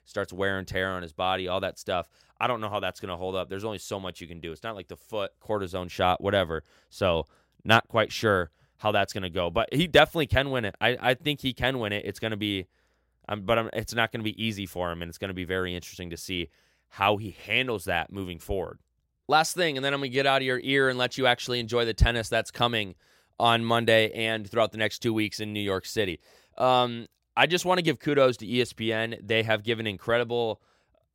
starts wearing tear on his body all that stuff i don't know how that's going to hold up there's only so much you can do it's not like the foot cortisone shot whatever so not quite sure how that's going to go but he definitely can win it i, I think he can win it it's going to be um, but I'm, it's not going to be easy for him and it's going to be very interesting to see how he handles that moving forward last thing and then i'm going to get out of your ear and let you actually enjoy the tennis that's coming on monday and throughout the next two weeks in new york city um, i just want to give kudos to espn they have given incredible